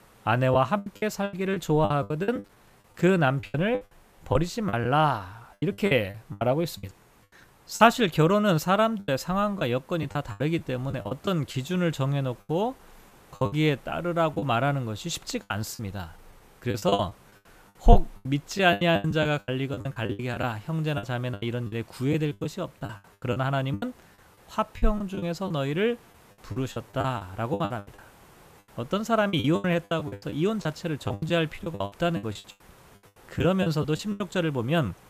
아내와 함께 살기를 좋아하거든 그 남편을 버리지 말라 이렇게 말하고 있습니다. 사실 결혼은 사람들의 상황과 여건이 다 다르기 때문에 어떤 기준을 정해 놓고 거기에 따르라고 말하는 것이 쉽지가 않습니다. 그래서 혹 믿지 아니하는 자가 갈리거든 갈리게 하라 형제나 자매나 이런 일에 구애될 것이 없다. 그러나 하나님은 화평 중에서 너희를 부르셨다 라고 말합니다. 어떤 사람이 이혼을 했다고 해서 이혼 자체를 정지할 필요가 없다는 것이죠. 그러면서도 16절을 보면